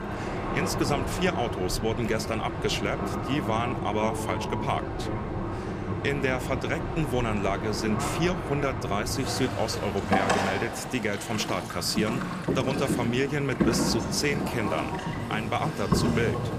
Insgesamt vier Autos wurden gestern abgeschleppt, die waren aber falsch geparkt. In der verdreckten Wohnanlage sind 430 Südosteuropäer gemeldet, die Geld vom Staat kassieren, darunter Familien mit bis zu zehn Kindern. Ein Beamter zu Bild.